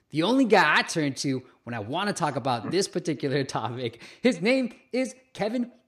the only guy I turn to when I want to talk about this particular topic. His name is